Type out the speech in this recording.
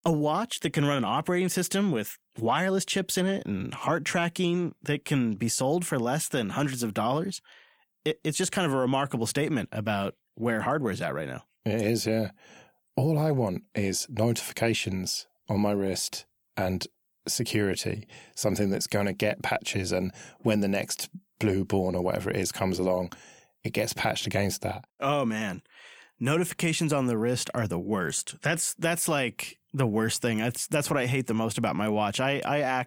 a watch that can run an operating system with wireless chips in it and heart tracking that can be sold for less than hundreds of dollars, it, it's just kind of a remarkable statement about where hardware is at right now. It is, yeah. All I want is notifications on my wrist and security, something that's going to get patches. And when the next Blue Born or whatever it is comes along, it gets patched against that. Oh, man. Notifications on the wrist are the worst. That's that's like the worst thing. That's that's what I hate the most about my watch. I I